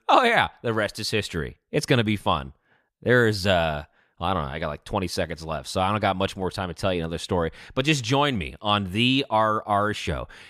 oh yeah, the rest is history it 's going to be fun there's uh, I don't know. I got like 20 seconds left, so I don't got much more time to tell you another story. But just join me on the RR show.